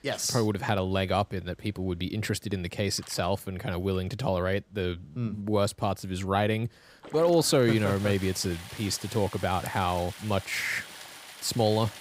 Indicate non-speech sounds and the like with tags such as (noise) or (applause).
yes. would have had a leg up in that people would be interested in the case itself and kind of willing to tolerate the mm. worst parts of his writing. But also, you know, (laughs) maybe it's a piece to talk about how much. Smaller